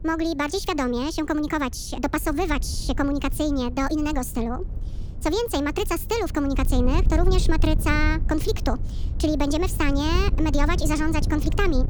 mogli bardziej świadomie się komunikować dopasowywać się komunikacyjnie do innego stylu. Co więcej, matryca stylów komunikacyjnych to również matryca konfliktu. Czyli będziemy w stanie mediować i zarządzać konfliktami